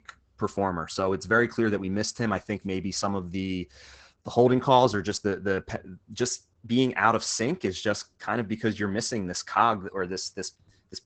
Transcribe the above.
performer, so it's very clear that we missed him. I think maybe some of the, the holding calls or just the the just being out of sync is just kind of because you're missing this cog or this this this